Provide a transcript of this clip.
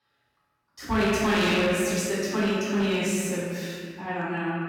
2020. It was just the 2020th of I don't know.